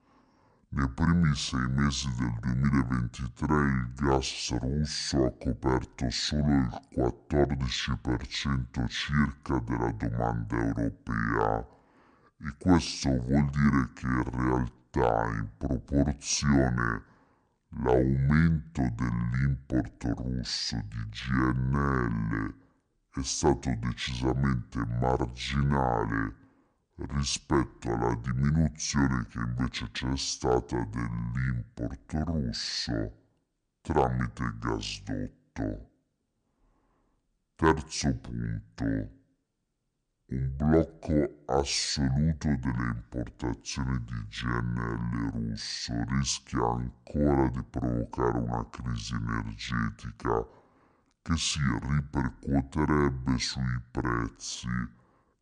Nei primi sei mesi del 2023 il gas russo ha coperto solo il 14% circa della domanda europea e questo vuol dire che in realtà in proporzione l'aumento dell'importo russo di GNL è stato decisamente marginale rispetto alla diminuzione che invece c'è stata dell'importo russo tramite gasdotto. Terzo punto. Un blocco assoluto delle importazioni di GNL russo rischia ancora di provocare una crisi energetica che si ripercuoterebbe sui prezzi